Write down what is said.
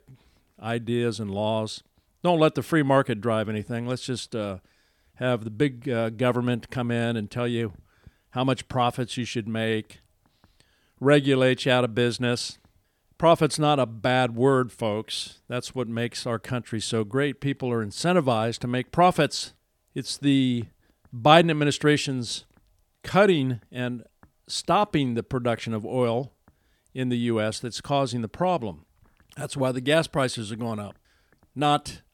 ideas and laws don't let the free market drive anything let's just uh, have the big uh, government come in and tell you how much profits you should make regulate you out of business Profit's not a bad word, folks. That's what makes our country so great. People are incentivized to make profits. It's the Biden administration's cutting and stopping the production of oil in the U.S. that's causing the problem. That's why the gas prices are going up, not